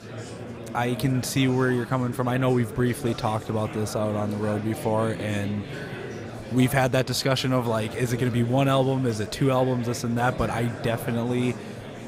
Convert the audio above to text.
i can see where you're coming from i know we've briefly talked about this out on the road before and we've had that discussion of like is it going to be one album is it two albums this and that but i definitely